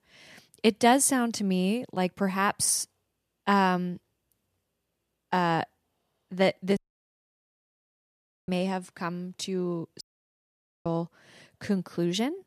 It does sound to me like perhaps. Um, uh, that this may have come to natural conclusion.